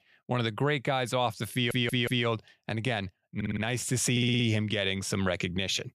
One of the great guys off the field. And again, nice to see him getting some recognition.